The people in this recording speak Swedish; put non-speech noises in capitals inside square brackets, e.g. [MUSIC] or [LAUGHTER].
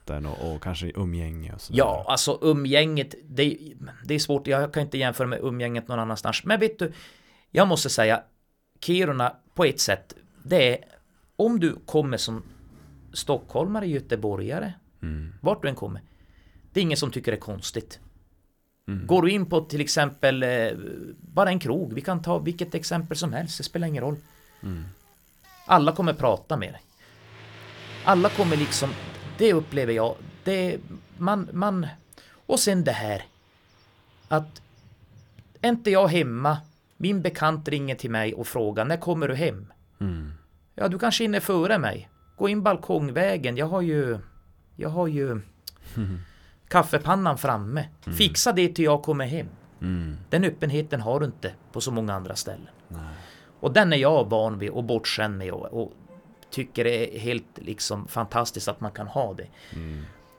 och, och kanske i umgänge? Och ja, alltså umgänget, det, det är svårt. Jag kan inte jämföra med umgänget någon annanstans. Men vet du, jag måste säga Kiruna på ett sätt. Det är om du kommer som stockholmare, göteborgare. Mm. Vart du än kommer. Det är ingen som tycker det är konstigt. Mm. Går du in på till exempel bara en krog. Vi kan ta vilket exempel som helst. Det spelar ingen roll. Mm. Alla kommer prata med dig. Alla kommer liksom. Det upplever jag. Det man. man. Och sen det här. Att. Är inte jag hemma. Min bekant ringer till mig och frågar. När kommer du hem? Mm. Ja du kanske inte före mig. Gå in balkongvägen. Jag har ju, jag har ju [LAUGHS] kaffepannan framme. Mm. Fixa det till jag kommer hem. Mm. Den öppenheten har du inte på så många andra ställen. Nej. Och den är jag barn vid och bortskämd mig och, och tycker det är helt liksom fantastiskt att man kan ha det.